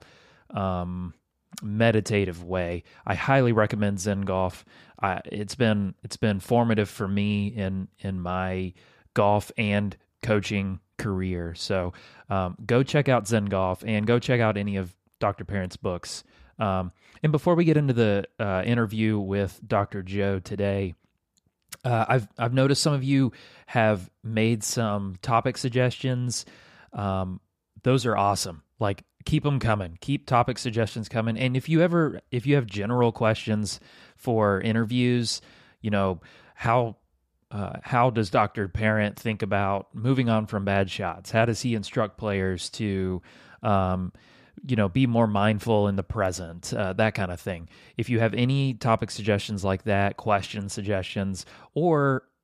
meditative way. I highly recommend Zen Golf. I, it's been it's been formative for me in in my golf and coaching career. So um, go check out Zen Golf and go check out any of Doctor Parent's books. Um, and before we get into the uh, interview with Doctor Joe today, uh, I've I've noticed some of you have made some topic suggestions. Um, those are awesome. Like keep them coming. Keep topic suggestions coming. And if you ever if you have general questions for interviews, you know how uh, how does Doctor Parent think about moving on from bad shots? How does he instruct players to? Um, you know, be more mindful in the present, uh, that kind of thing. If you have any topic suggestions like that, question suggestions, or